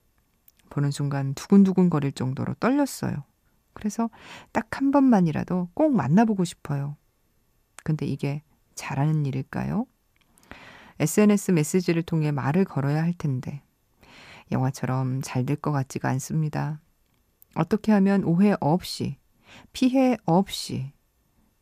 보는 순간 두근두근거릴 정도로 떨렸어요. 그래서 딱한 번만이라도 꼭 만나보고 싶어요. 근데 이게 잘하는 일일까요? SNS 메시지를 통해 말을 걸어야 할 텐데 영화처럼 잘될것 같지가 않습니다. 어떻게 하면 오해 없이, 피해 없이